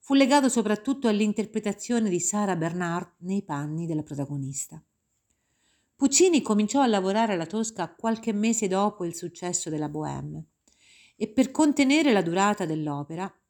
fu legato soprattutto all'interpretazione di Sarah Bernard nei panni della protagonista. Puccini cominciò a lavorare alla Tosca qualche mese dopo il successo della Bohème e per contenere la durata dell'opera